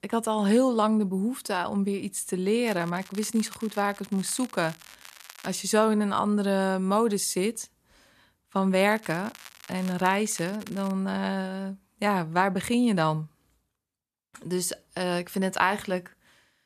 Ik had al heel lang de behoefte om weer iets te leren, maar ik wist niet zo goed waar ik het moest zoeken. Als je zo in een andere modus zit van werken en reizen, dan. Uh, ja, waar begin je dan? Dus uh, ik vind het eigenlijk.